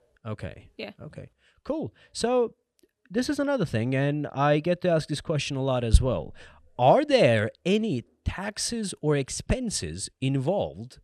okay yeah okay cool so this is another thing and I get to ask this question a lot as well. Are there any taxes or expenses involved